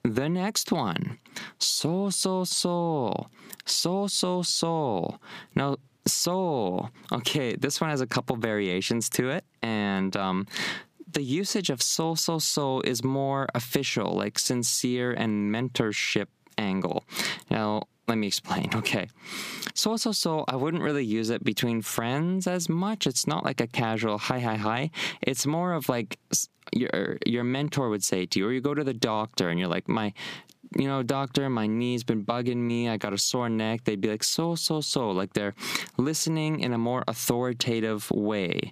the next one, so so so, so so so. Now so. Okay, this one has a couple variations to it, and um. The usage of so so so is more official, like sincere and mentorship angle. Now let me explain, okay? So so so, I wouldn't really use it between friends as much. It's not like a casual hi hi hi. It's more of like your your mentor would say to you, or you go to the doctor and you're like my. You know, doctor, my knee's been bugging me. I got a sore neck. They'd be like, so, so, so. Like they're listening in a more authoritative way